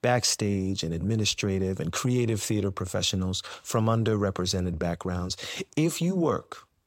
backstage and administrative and creative theater professionals from underrepresented backgrounds. If you work